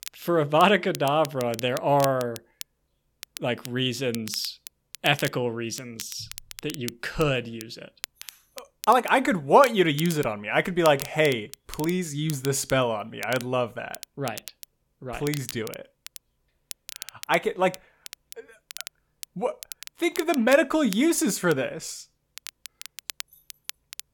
for a vaticadavra, there are like reasons, ethical reasons that you could use it. Like I could want you to use it on me. I could be like, "Hey, please use the spell on me. I'd love that." Right, right. Please do it. I could like, what? Think of the medical uses for this